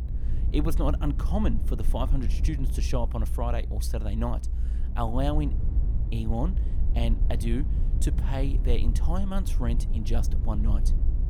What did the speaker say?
It was not uncommon for the 500 students to show up on a Friday or Saturday night, allowing elon and adu to pay their entire month's rent in just one night